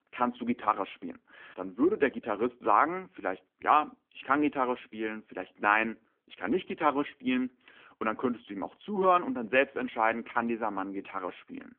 Kannst du Gitarre spielen? Dann würde der Gitarrist sagen, vielleicht, ja, ich kann Gitarre spielen, vielleicht nein, ich kann nicht Gitarre spielen. Und dann könntest du ihm auch zuhören und dann selbst entscheiden, kann dieser Mann Gitarre spielen?